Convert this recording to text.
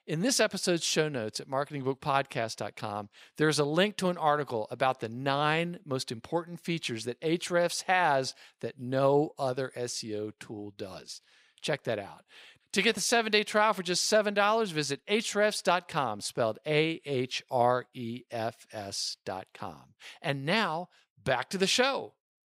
in this episode's show notes at marketingbookpodcast.com, there's a link to an article about the nine most important features that Ahrefs has that no other SEO tool does. Check that out. To get the seven-day trial for just $7, visit ahrefs.com, spelled A-H-R-E-F-S dot com. And now, back to the show.